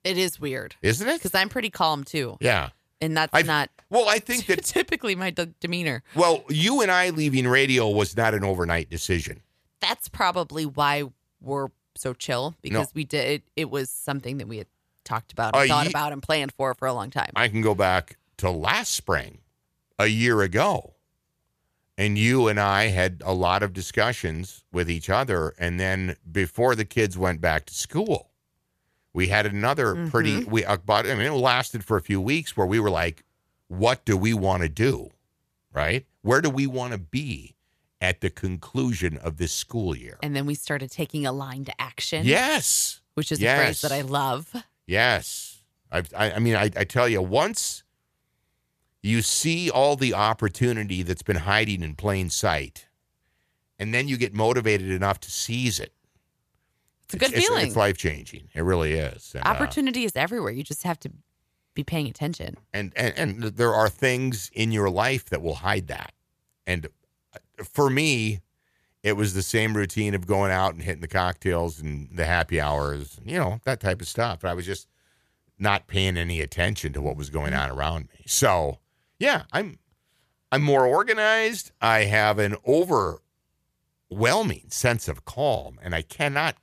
It is weird, isn't it? Because I'm pretty calm too. Yeah, and that's I've, not. Well, I think t- that's typically my d- demeanor. Well, you and I leaving radio was not an overnight decision. That's probably why we're so chill because nope. we did. It, it was something that we had talked about, and uh, thought ye- about, and planned for for a long time. I can go back to last spring a year ago and you and i had a lot of discussions with each other and then before the kids went back to school we had another mm-hmm. pretty we i mean it lasted for a few weeks where we were like what do we want to do right where do we want to be at the conclusion of this school year and then we started taking a line to action yes which is yes. a phrase that i love yes i i, I mean I, I tell you once you see all the opportunity that's been hiding in plain sight, and then you get motivated enough to seize it. It's a it's, good it's, feeling. It's life changing. It really is. And, opportunity uh, is everywhere. You just have to be paying attention. And, and and there are things in your life that will hide that. And for me, it was the same routine of going out and hitting the cocktails and the happy hours, and, you know, that type of stuff. But I was just not paying any attention to what was going mm-hmm. on around me. So. Yeah, I'm I'm more organized. I have an overwhelming sense of calm and I cannot